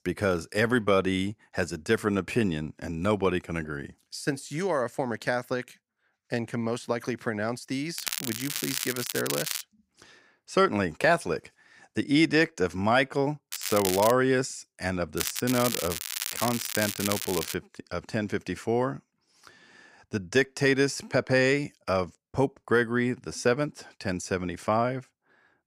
because everybody has a different opinion and nobody can agree. Since you are a former Catholic and can most likely pronounce these, would you please give us their list? Certainly, Catholic. The Edict of Michael Solarius and of the Synod of Constantinople of, 50, of 1054, the Dictatus Pepe of Pope Gregory Seventh ten 1075,